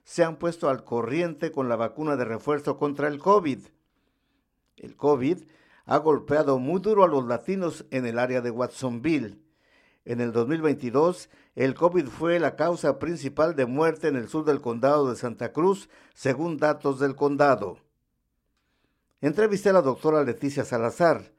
se han puesto al corriente con la vacuna de refuerzo contra el COVID. El COVID ha golpeado muy duro a los latinos en el área de Watsonville. En el 2022, el COVID fue la causa principal de muerte en el sur del condado de Santa Cruz, según datos del condado. Entrevisté a la doctora Leticia Salazar.